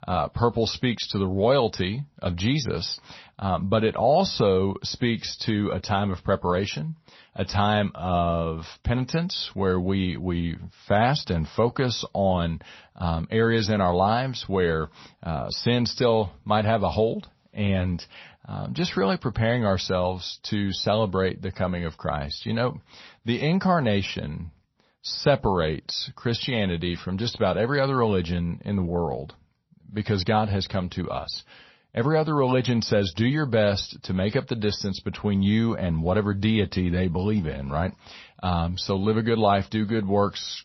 purple speaks to the royalty of Jesus, um, but it also speaks to a time of preparation, a time of penitence where we, we fast and focus on um, areas in our lives where uh, sin still might have a hold and um, just really preparing ourselves to celebrate the coming of christ you know the incarnation separates christianity from just about every other religion in the world because god has come to us every other religion says do your best to make up the distance between you and whatever deity they believe in right um, so live a good life do good works